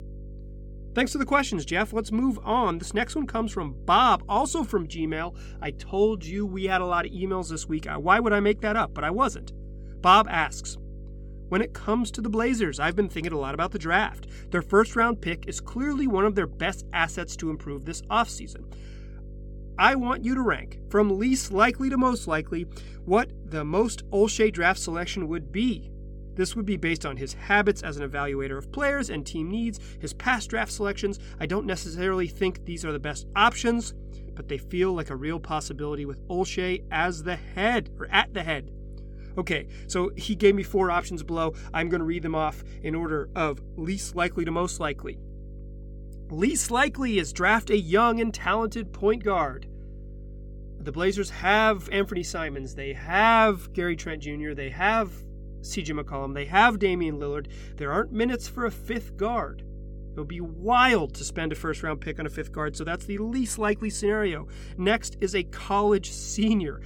Thanks for the questions, Jeff. Let's move on. This next one comes from Bob, also from Gmail. I told you we had a lot of emails this week. Why would I make that up? But I wasn't. Bob asks When it comes to the Blazers, I've been thinking a lot about the draft. Their first round pick is clearly one of their best assets to improve this offseason. I want you to rank from least likely to most likely what the most Olshe draft selection would be. This would be based on his habits as an evaluator of players and team needs, his past draft selections. I don't necessarily think these are the best options, but they feel like a real possibility with Olshe as the head or at the head. Okay, so he gave me four options below. I'm gonna read them off in order of least likely to most likely. Least likely is draft a young and talented point guard. The Blazers have Anthony Simons, they have Gary Trent Jr., they have CJ McCollum. They have Damian Lillard. There aren't minutes for a fifth guard. It'll be wild to spend a first round pick on a fifth guard. So that's the least likely scenario. Next is a college senior.